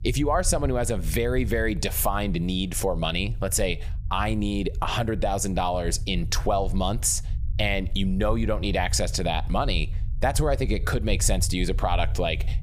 If you are someone who has a very, very defined need for money, let's say I need $100,000 in 12 months and you know you don't need access to that money, that's where I think it could make sense to use a product like